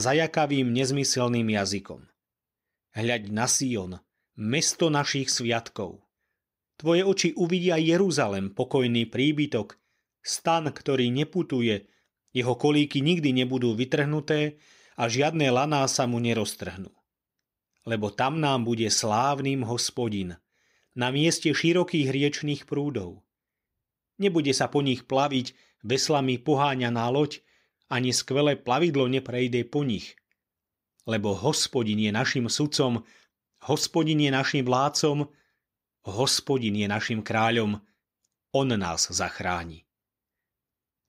zajakavým, nezmyselným jazykom. Hľaď na Sion, mesto našich sviatkov. Tvoje oči uvidia Jeruzalem, pokojný príbytok, stan, ktorý neputuje, jeho kolíky nikdy nebudú vytrhnuté a žiadne laná sa mu neroztrhnú. Lebo tam nám bude slávnym hospodin, na mieste širokých riečných prúdov nebude sa po nich plaviť veslami poháňaná loď, ani skvelé plavidlo neprejde po nich. Lebo hospodin je našim sudcom, hospodin je našim vládcom, hospodin je našim kráľom, on nás zachráni.